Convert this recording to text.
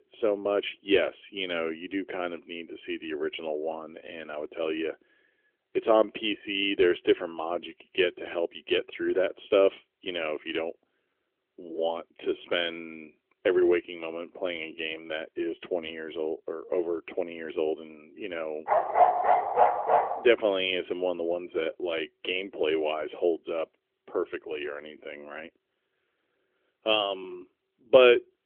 so much, yes, you know, you do kind of need to see the original one. And I would tell you, it's on PC. There's different mods you could get to help you get through that stuff. You know, if you don't want to spend. Every waking moment, playing a game that is twenty years old or over twenty years old, and you know, definitely isn't one of the ones that like gameplay wise holds up perfectly or anything, right? Um, but